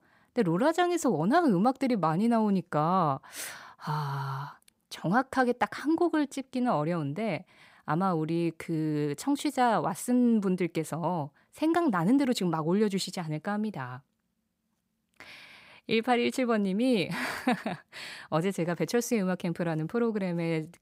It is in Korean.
롤라장에서 워낙 음악들이 많이 나오니까, 아, 정확하게 딱한 곡을 찍기는 어려운데, 아마 우리 그 청취자 왔은 분들께서 생각나는 대로 지금 막 올려주시지 않을까 합니다. 1817번님이, 어제 제가 배철수의 음악캠프라는 프로그램에